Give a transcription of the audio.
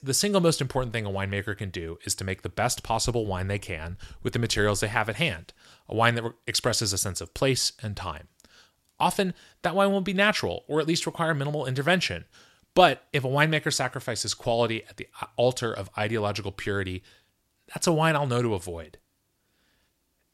the single most important thing a winemaker can do is to make the best possible wine they can with the materials they have at hand, a wine that re- expresses a sense of place and time. Often, that wine won't be natural, or at least require minimal intervention. But if a winemaker sacrifices quality at the altar of ideological purity, that's a wine I'll know to avoid.